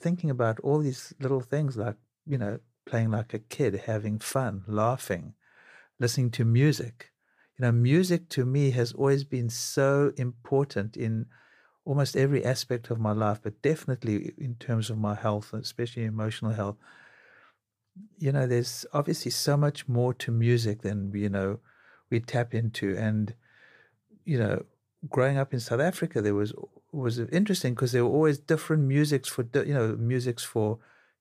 thinking about all these little things like you know, playing like a kid, having fun, laughing, listening to music. You know, music to me has always been so important in almost every aspect of my life but definitely in terms of my health especially emotional health you know there's obviously so much more to music than you know we tap into and you know growing up in South Africa there was was interesting because there were always different musics for you know musics for